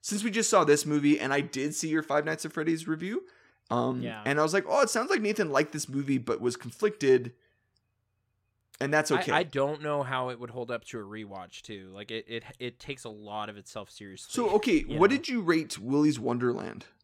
since we just saw this movie and I did see your Five Nights at Freddy's review. Um, yeah. And I was like, oh, it sounds like Nathan liked this movie, but was conflicted. And that's okay. I, I don't know how it would hold up to a rewatch too. Like it it it takes a lot of itself seriously. So okay, what know? did you rate Willy's Wonderland?